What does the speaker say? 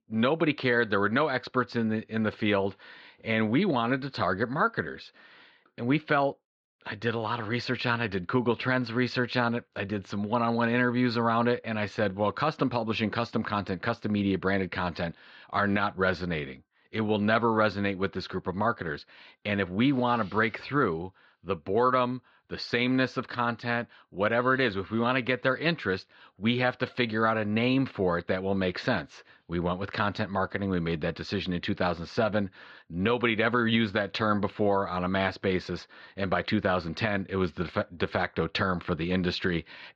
nobody cared. There were no experts in the in the field, and we wanted to target marketers. And we felt I did a lot of research on it. I did Google Trends research on it. I did some one on one interviews around it, and I said, "Well, custom publishing, custom content, custom media, branded content are not resonating." It will never resonate with this group of marketers. And if we want to break through the boredom, the sameness of content, whatever it is, if we want to get their interest, we have to figure out a name for it that will make sense. We went with content marketing. We made that decision in 2007. Nobody'd ever used that term before on a mass basis. And by 2010, it was the de facto term for the industry.